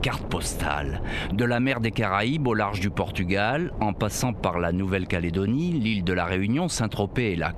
cartes postales. De la mer des Caraïbes au large du Portugal, en passant par la Nouvelle-Calédonie, l'île de la Réunion, Saint-Tropez et la